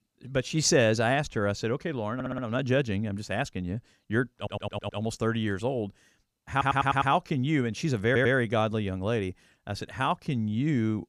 but she says i asked her i said okay lauren i'm not judging i'm just asking you you're almost 30 years old how can you and she's a very godly young lady i said how can you